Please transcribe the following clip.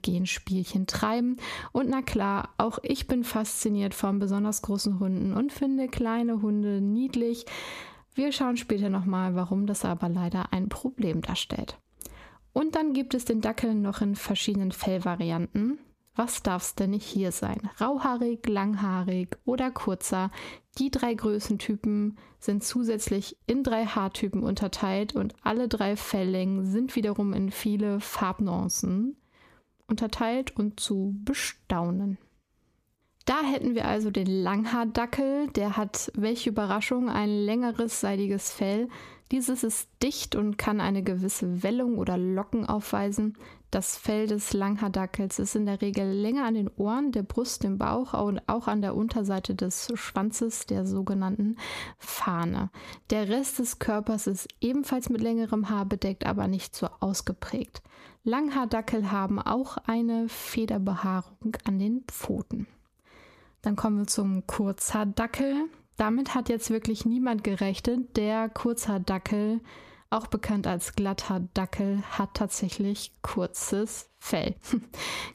Genspielchen treiben? Und na klar, auch ich bin fasziniert von besonders großen Hunden und finde kleine Hunde niedlich. Wir schauen später nochmal, warum das aber leider ein Problem darstellt. Und dann gibt es den Dackel noch in verschiedenen Fellvarianten. Was darf es denn nicht hier sein? Rauhaarig, langhaarig oder kurzer? Die drei Größentypen sind zusätzlich in drei Haartypen unterteilt und alle drei Felllängen sind wiederum in viele Farbnuancen unterteilt und zu bestaunen. Da hätten wir also den Langhaardackel. Der hat, welche Überraschung, ein längeres seidiges Fell. Dieses ist dicht und kann eine gewisse Wellung oder Locken aufweisen. Das Fell des Langhaardackels ist in der Regel länger an den Ohren, der Brust, dem Bauch und auch an der Unterseite des Schwanzes, der sogenannten Fahne. Der Rest des Körpers ist ebenfalls mit längerem Haar bedeckt, aber nicht so ausgeprägt. Langhaardackel haben auch eine Federbehaarung an den Pfoten. Dann kommen wir zum Kurzhaardackel. Damit hat jetzt wirklich niemand gerechnet, der Kurzhaardackel. Auch bekannt als Dackel hat tatsächlich kurzes Fell.